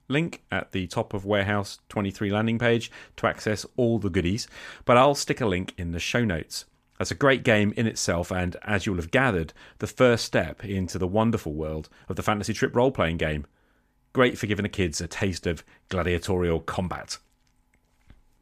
link at the top of Warehouse 23 landing page to access all the goodies, but I'll stick a link in the show notes. That's a great game in itself, and as you'll have gathered, the first step into the wonderful world of the Fantasy Trip role playing game. Great for giving the kids a taste of gladiatorial combat.